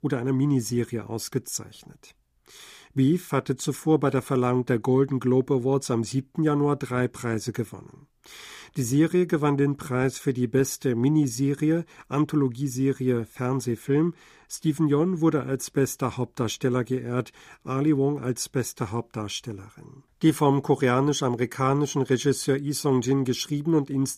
oder einer Miniserie ausgezeichnet. Beef hatte zuvor bei der Verleihung der Golden Globe Awards am 7. Januar drei Preise gewonnen. Die Serie gewann den Preis für die beste Miniserie, Anthologieserie, Fernsehfilm. Stephen Yon wurde als bester Hauptdarsteller geehrt, Ali Wong als beste Hauptdarstellerin. Die vom koreanisch-amerikanischen Regisseur Yi Song Jin geschriebene und